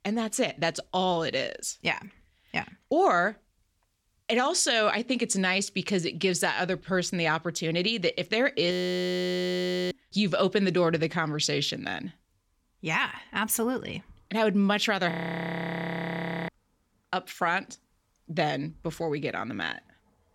and that's it that's all it is yeah yeah or it also i think it's nice because it gives that other person the opportunity that if there is you've opened the door to the conversation then yeah absolutely and i would much rather up front than before we get on the mat